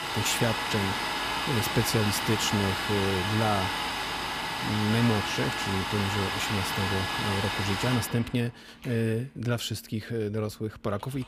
tych świadczeń specjalistycznych dla. Najmłodszych, czyli poniżej 18 roku życia, następnie dla wszystkich dorosłych poraków. I